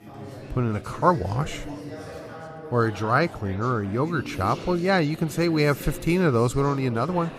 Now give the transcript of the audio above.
put in a car wash or a dry cleaner or a yogurt shop, well, yeah, you can say we have 15 of those. We don't need another one.